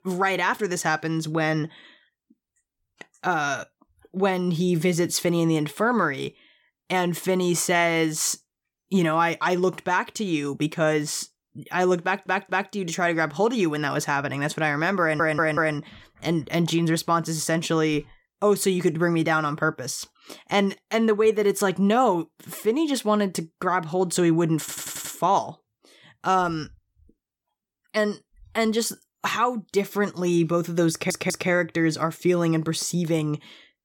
right after this happens when uh when he visits Finney in the infirmary, and Finney says, you know i I looked back to you because I looked back to you to try to grab hold of you when that was happening that's what i remember and and and Jean's response is essentially, Oh, so you could bring me down on purpose and and the way that it's like, no, Finney just wanted to grab hold so he wouldn't fall um and and just how differently both of those characters are feeling and perceiving